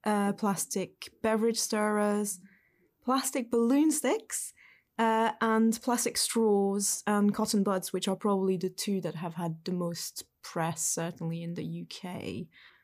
uh, plastic beverage stirrers, plastic balloon sticks, uh, and plastic straws and cotton buds, which are probably the two that have had the most press, certainly in the UK.